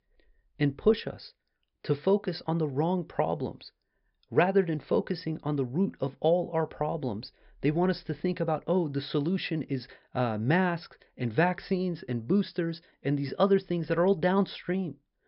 and push us. To focus on the wrong problems rather than focusing on the root of all our problems. They want us to think about, oh, the solution is uh, masks and vaccines and boosters and these other things that are all downstream.